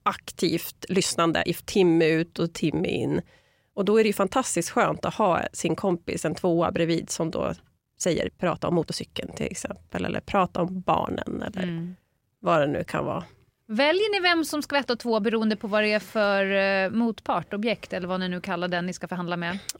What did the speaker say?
aktivt lyssnande i timme ut och timme in. Och Då är det ju fantastiskt skönt att ha sin kompis, en tvåa bredvid, som då säger prata om motorcykeln till exempel eller prata om barnen eller mm. vad det nu kan vara. Väljer ni vem som ska vara två beroende på vad det är för eh, motpartobjekt eller vad ni nu kallar den ni ska förhandla med?